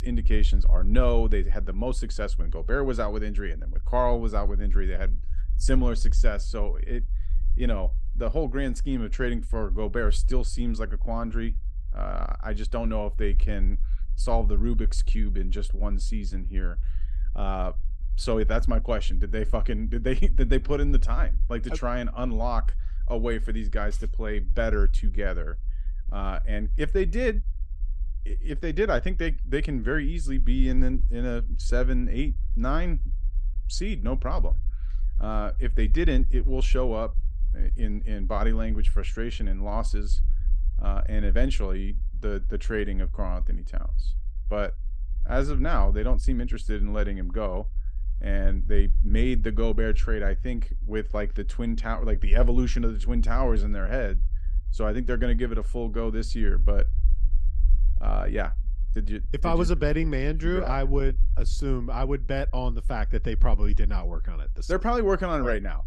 indications are no. They had the most success when Gobert was out with injury, and then when Carl was out with injury, they had similar success. So it. You know the whole grand scheme of trading for Gobert still seems like a quandary. Uh, I just don't know if they can solve the Rubik's cube in just one season here. Uh, so that's my question: Did they fucking did they did they put in the time like to try and unlock a way for these guys to play better together? Uh, and if they did, if they did, I think they they can very easily be in an, in a seven, eight, nine seed, no problem. Uh, if they didn't, it will show up in in body language frustration and losses uh and eventually the the trading of Carl Anthony Towns. But as of now, they don't seem interested in letting him go. And they made the go bear trade, I think, with like the twin tower, like the evolution of the Twin Towers in their head. So I think they're gonna give it a full go this year. But uh yeah. Did you if did I was you... a betting man, Drew, yeah. I would Assume I would bet on the fact that they probably did not work on it. The they're probably working on it way. right now,